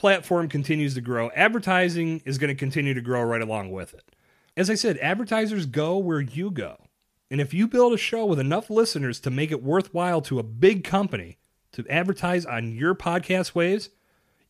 continues to grow, advertising is going to continue to grow right along with it. As I said, advertisers go where you go. And if you build a show with enough listeners to make it worthwhile to a big company to advertise on your podcast waves,